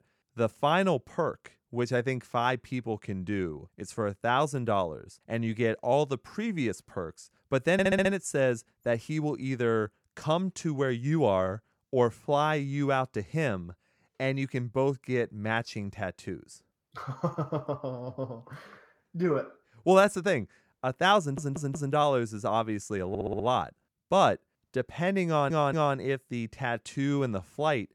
The final perk which i think five people can do it's for a thousand dollars and you get all the previous perks but then it says that he will either come to where you are or fly you out to him and you can both get matching tattoos do it. well that's the thing a thousand dollars is obviously a lot but depending on if the tattoo and the flight